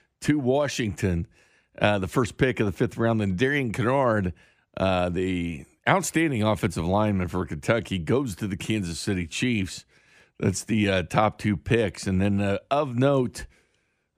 to Washington, uh the first pick of the fifth round. Then Darian Canard, uh, the Outstanding offensive lineman for Kentucky goes to the Kansas City Chiefs. That's the uh, top two picks. And then uh, of note,